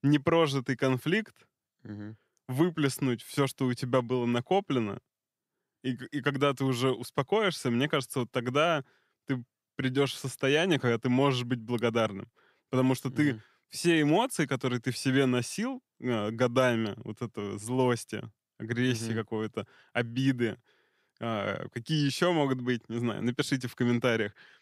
непрожитый конфликт угу. выплеснуть все, что у тебя было накоплено. И, и когда ты уже успокоишься, мне кажется, вот тогда ты придешь в состояние, когда ты можешь быть благодарным. Потому что ты угу. все эмоции, которые ты в себе носил годами, вот это злости, Агрессии, mm-hmm. какой-то, обиды. А, какие еще могут быть, не знаю. Напишите в комментариях,